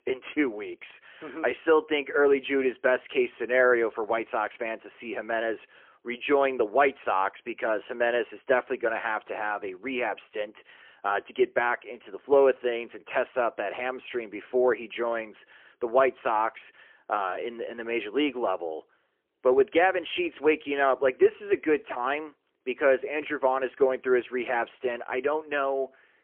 in 2 weeks, mm-hmm. I still think early June is best case scenario for White Sox fans to see Jimenez rejoin the White Sox because Jimenez is definitely going to have to have a rehab stint. Uh, to get back into the flow of things and test out that hamstring before he joins the white sox uh, in, the, in the major league level but with gavin sheets waking up like this is a good time because andrew vaughn is going through his rehab stint i don't know